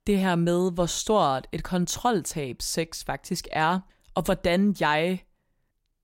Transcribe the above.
det her med, hvor stort et kontroltab sex faktisk er, og hvordan jeg